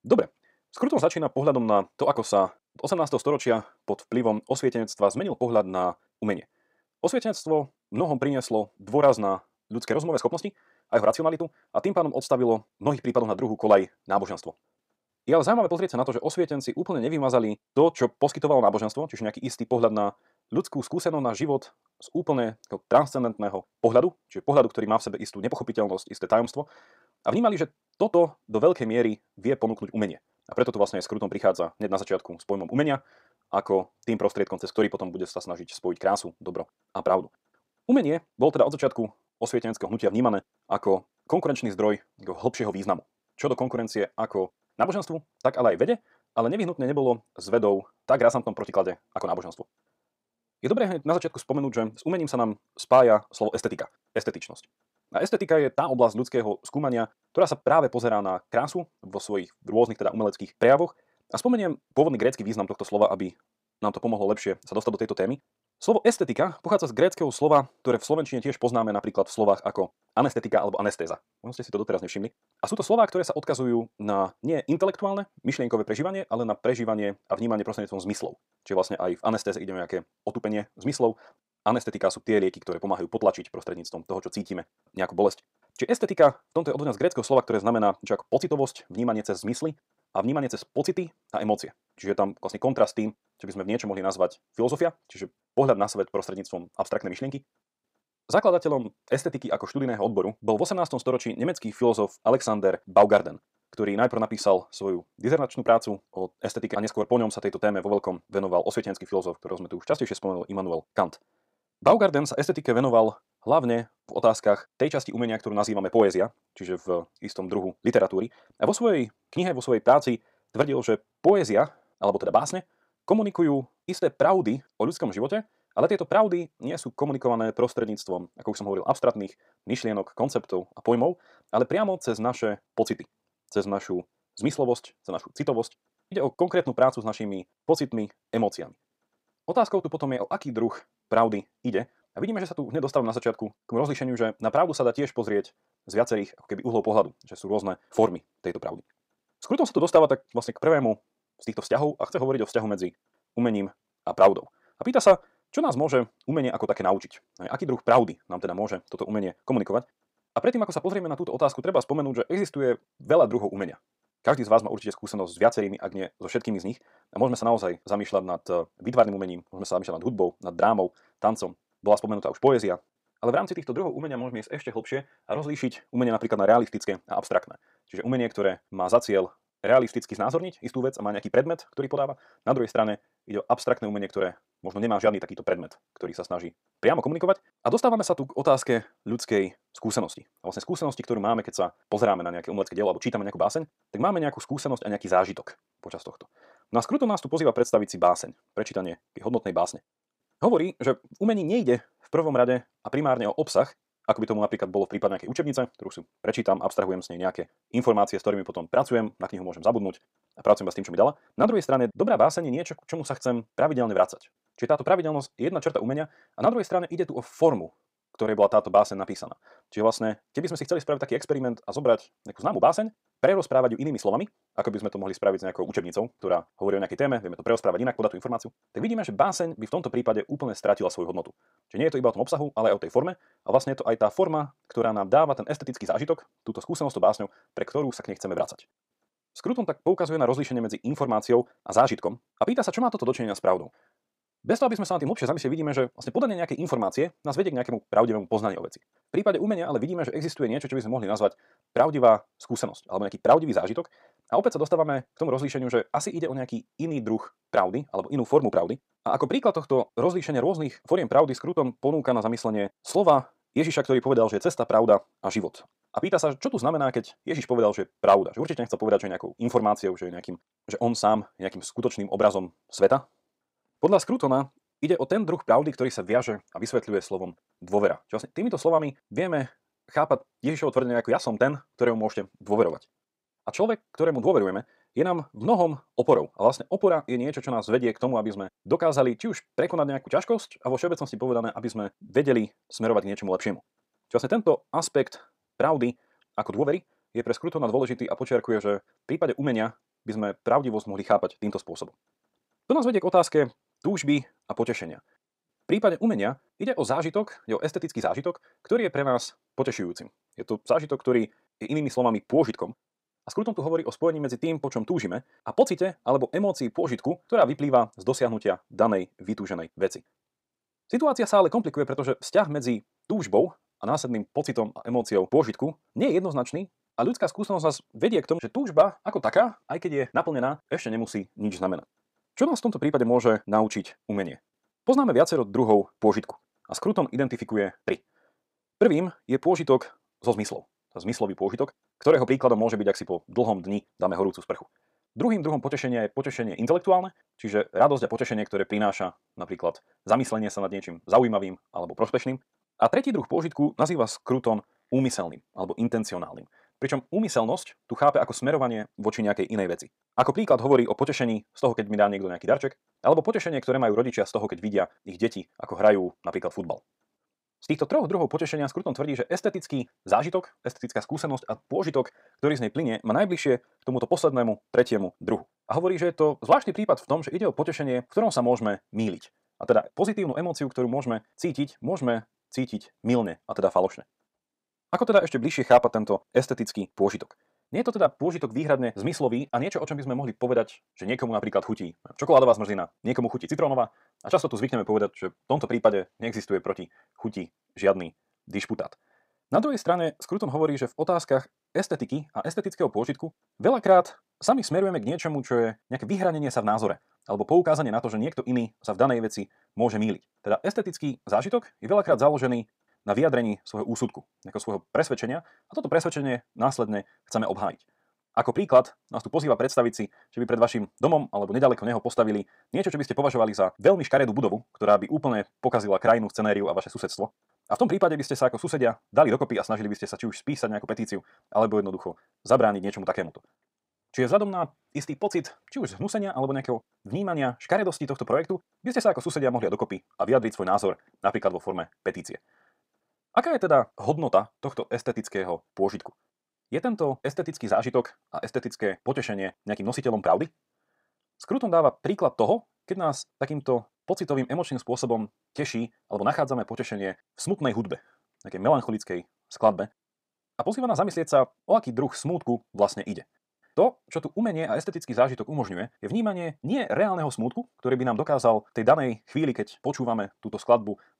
Dobre, skrutom začína pohľadom na to, ako sa od 18. storočia pod vplyvom osvietenectva zmenil pohľad na umenie. Osvietenectvo mnohom prinieslo dôraz na ľudské rozumové schopnosti a jeho racionalitu a tým pánom odstavilo mnohých prípadov na druhú kolaj náboženstvo, je ale zaujímavé pozrieť sa na to, že osvietenci úplne nevymazali to, čo poskytovalo náboženstvo, čiže nejaký istý pohľad na ľudskú skúsenú na život z úplne transcendentného pohľadu, čiže pohľadu, ktorý má v sebe istú nepochopiteľnosť, isté tajomstvo. A vnímali, že toto do veľkej miery vie ponúknuť umenie. A preto tu vlastne aj skrutom prichádza hneď na začiatku s pojmom umenia, ako tým prostriedkom, cez ktorý potom bude sa snažiť spojiť krásu, dobro a pravdu. Umenie bol teda od začiatku osvietenského hnutia vnímané ako konkurenčný zdroj do hĺbšieho významu. Čo do konkurencie ako náboženstvu, tak ale aj vede, ale nevyhnutne nebolo s vedou tak razantnom protiklade ako náboženstvo. Je dobré hneď na začiatku spomenúť, že s umením sa nám spája slovo estetika estetičnosť. A estetika je tá oblasť ľudského skúmania, ktorá sa práve pozerá na krásu vo svojich rôznych teda umeleckých prejavoch. A spomeniem pôvodný grécky význam tohto slova, aby nám to pomohlo lepšie sa dostať do tejto témy. Slovo estetika pochádza z gréckého slova, ktoré v Slovenčine tiež poznáme napríklad v slovách ako anestetika alebo anestéza. Možno ste si to doteraz nevšimli. A sú to slova, ktoré sa odkazujú na nie intelektuálne myšlienkové prežívanie, ale na prežívanie a vnímanie prostredníctvom zmyslov. Čiže vlastne aj v anestéze ideme nejaké otúpenie zmyslov. Anestetika sú tie lieky, ktoré pomáhajú potlačiť prostredníctvom toho, čo cítime, nejakú bolesť. Čiže estetika, v tomto je odvodňaná z gréckeho slova, ktoré znamená ako pocitovosť, vnímanie cez zmysly a vnímanie cez pocity a emócie. Čiže je tam vlastne kontrast tým, čo by sme v niečo mohli nazvať filozofia, čiže pohľad na svet prostredníctvom abstraktnej myšlienky. Zakladateľom estetiky ako študijného odboru bol v 18. storočí nemecký filozof Alexander Baugarden, ktorý najprv napísal svoju dizernačnú prácu o estetike a neskôr po ňom sa tejto téme vo veľkom venoval osvietenský filozof, ktorého sme tu už častejšie spomenuli, Immanuel Kant. Baugarden sa estetike venoval hlavne v otázkach tej časti umenia, ktorú nazývame poézia, čiže v istom druhu literatúry. A vo svojej knihe, vo svojej práci tvrdil, že poézia, alebo teda básne, komunikujú isté pravdy o ľudskom živote, ale tieto pravdy nie sú komunikované prostredníctvom, ako už som hovoril, abstratných myšlienok, konceptov a pojmov, ale priamo cez naše pocity, cez našu zmyslovosť, cez našu citovosť. Ide o konkrétnu prácu s našimi pocitmi, emóciami. Otázkou tu potom je, o aký druh pravdy ide. A vidíme, že sa tu hneď dostávam na začiatku k rozlíšeniu, že na pravdu sa dá tiež pozrieť z viacerých ako keby uhlov pohľadu, že sú rôzne formy tejto pravdy. Skrutom sa tu dostáva tak vlastne k prvému z týchto vzťahov a chce hovoriť o vzťahu medzi umením a pravdou. A pýta sa, čo nás môže umenie ako také naučiť. Aký druh pravdy nám teda môže toto umenie komunikovať? A predtým ako sa pozrieme na túto otázku, treba spomenúť, že existuje veľa druhov umenia. Každý z vás má určite skúsenosť s viacerými, ak nie so všetkými z nich. A môžeme sa naozaj zamýšľať nad výtvarným umením, môžeme sa zamýšľať nad hudbou, nad drámou tancom. Bola spomenutá už poézia. Ale v rámci týchto druhov umenia môžeme ísť ešte hlbšie a rozlíšiť umenie napríklad na realistické a abstraktné. Čiže umenie, ktoré má za cieľ realisticky znázorniť istú vec a má nejaký predmet, ktorý podáva. Na druhej strane ide o abstraktné umenie, ktoré možno nemá žiadny takýto predmet, ktorý sa snaží priamo komunikovať. A dostávame sa tu k otázke ľudskej skúsenosti a vlastne skúsenosti, ktorú máme, keď sa pozeráme na nejaké umelecké dielo alebo čítame nejakú báseň, tak máme nejakú skúsenosť a nejaký zážitok počas tohto. Na skrutu nás tu pozýva predstaviť si báseň, prečítanie hodnotnej básne. Hovorí, že v umení nejde v prvom rade a primárne o obsah, ako by tomu napríklad bolo v prípade nejakej učebnice, ktorú si prečítam, abstrahujem s nej nejaké informácie, s ktorými potom pracujem, na knihu môžem zabudnúť a pracujem iba s tým, čo mi dala. Na druhej strane, dobrá báseň je niečo, k čomu sa chcem pravidelne vrácať. Čiže táto pravidelnosť je jedna črta umenia a na druhej strane ide tu o formu, ktoré bola táto báseň napísaná. Čiže vlastne, keby sme si chceli spraviť taký experiment a zobrať nejakú známu báseň, prerozprávať ju inými slovami, ako by sme to mohli spraviť s nejakou učebnicou, ktorá hovorí o nejakej téme, vieme to preozprávať inak, podať tú informáciu, tak vidíme, že báseň by v tomto prípade úplne stratila svoju hodnotu. Čiže nie je to iba o tom obsahu, ale aj o tej forme. A vlastne je to aj tá forma, ktorá nám dáva ten estetický zážitok, túto skúsenosť tou tú básňou, pre ktorú sa k nej chceme vrácať. Skruton tak poukazuje na rozlíšenie medzi informáciou a zážitkom a pýta sa, čo má toto dočinenia s pravdou. Bez toho, aby sme sa na tým lepšie zamysleli, vidíme, že vlastne podanie nejakej informácie nás vedie k nejakému pravdivému poznaniu o veci. V prípade umenia ale vidíme, že existuje niečo, čo by sme mohli nazvať pravdivá skúsenosť alebo nejaký pravdivý zážitok a opäť sa dostávame k tomu rozlíšeniu, že asi ide o nejaký iný druh pravdy alebo inú formu pravdy. A ako príklad tohto rozlíšenia rôznych foriem pravdy skrutom ponúka na zamyslenie slova Ježiša, ktorý povedal, že je cesta, pravda a život. A pýta sa, čo tu znamená, keď Ježiš povedal, že je pravda. Že určite nechcel povedať, že je nejakou informáciou, že, nejakým, že on sám je nejakým skutočným obrazom sveta. Podľa Skrutona ide o ten druh pravdy, ktorý sa viaže a vysvetľuje slovom dôvera. Čiže vlastne týmito slovami vieme chápať Ježišovo tvrdenie ako ja som ten, ktorého môžete dôverovať. A človek, ktorému dôverujeme, je nám v mnohom oporov. A vlastne opora je niečo, čo nás vedie k tomu, aby sme dokázali či už prekonať nejakú ťažkosť, a vo všeobecnosti povedané, aby sme vedeli smerovať k niečomu lepšiemu. Čo vlastne tento aspekt pravdy ako dôvery je pre skrutona dôležitý a počiarkuje, že v prípade umenia by sme pravdivosť mohli chápať týmto spôsobom. To nás vedie k otázke túžby a potešenia. V prípade umenia ide o zážitok, ide o estetický zážitok, ktorý je pre nás potešujúcim. Je to zážitok, ktorý je inými slovami pôžitkom a skrutom tu hovorí o spojení medzi tým, po čom túžime a pocite alebo emócii pôžitku, ktorá vyplýva z dosiahnutia danej vytúženej veci. Situácia sa ale komplikuje, pretože vzťah medzi túžbou a následným pocitom a emóciou pôžitku nie je jednoznačný a ľudská skúsenosť nás vedie k tomu, že túžba ako taká, aj keď je naplnená, ešte nemusí nič znamenať. Čo nás v tomto prípade môže naučiť umenie? Poznáme viacero druhov pôžitku a skrutom identifikuje tri. Prvým je pôžitok zo so zmyslov zmyslový pôžitok, ktorého príkladom môže byť, ak si po dlhom dni dáme horúcu sprchu. Druhým druhom potešenia je potešenie intelektuálne, čiže radosť a potešenie, ktoré prináša napríklad zamyslenie sa nad niečím zaujímavým alebo prospešným. A tretí druh pôžitku nazýva skruton úmyselným alebo intencionálnym. Pričom úmyselnosť tu chápe ako smerovanie voči nejakej inej veci. Ako príklad hovorí o potešení z toho, keď mi dá niekto nejaký darček, alebo potešenie, ktoré majú rodičia z toho, keď vidia ich deti, ako hrajú napríklad futbal. Z týchto troch druhov potešenia Skruton tvrdí, že estetický zážitok, estetická skúsenosť a pôžitok, ktorý z nej plynie, má najbližšie tomuto poslednému, tretiemu druhu. A hovorí, že je to zvláštny prípad v tom, že ide o potešenie, v ktorom sa môžeme míliť. A teda pozitívnu emóciu, ktorú môžeme cítiť, môžeme cítiť mylne a teda falošne. Ako teda ešte bližšie chápa tento estetický pôžitok? Nie je to teda pôžitok výhradne zmyslový a niečo, o čom by sme mohli povedať, že niekomu napríklad chutí čokoládová zmrzina, niekomu chutí citrónová. A často tu zvykneme povedať, že v tomto prípade neexistuje proti chuti žiadny dišputát. Na druhej strane Skruton hovorí, že v otázkach estetiky a estetického pôžitku veľakrát sami smerujeme k niečomu, čo je nejaké vyhranenie sa v názore alebo poukázanie na to, že niekto iný sa v danej veci môže míliť. Teda estetický zážitok je veľakrát založený na vyjadrení svojho úsudku, nejakého svojho presvedčenia a toto presvedčenie následne chceme obhájiť. Ako príklad nás tu pozýva predstaviť si, že by pred vašim domom alebo nedaleko neho postavili niečo, čo by ste považovali za veľmi škaredú budovu, ktorá by úplne pokazila krajinu, scenériu a vaše susedstvo. A v tom prípade by ste sa ako susedia dali dokopy a snažili by ste sa či už spísať nejakú petíciu, alebo jednoducho zabrániť niečomu takémuto. Či je vzhľadom na istý pocit, či už zhnúsenia, alebo nejakého vnímania škaredosti tohto projektu, by ste sa ako susedia mohli a dokopy a vyjadriť svoj názor napríklad vo forme petície. Aká je teda hodnota tohto estetického pôžitku? Je tento estetický zážitok a estetické potešenie nejakým nositeľom pravdy? Skruton dáva príklad toho, keď nás takýmto pocitovým emočným spôsobom teší alebo nachádzame potešenie v smutnej hudbe nejakej melancholickej skladbe a pozýva nás zamyslieť sa, o aký druh smútku vlastne ide. To, čo tu umenie a estetický zážitok umožňuje, je vnímanie nie reálneho smútku, ktorý by nám dokázal v tej danej chvíli, keď počúvame túto skladbu,